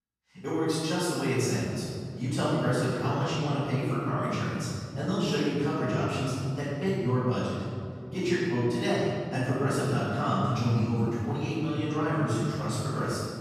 It works just the way it sounds. You tell Progressive how much you want to pay for car insurance, and they'll show you coverage options that fit your budget. Get your quote today at progressive.com to join the over 28 million drivers who trust Progressive.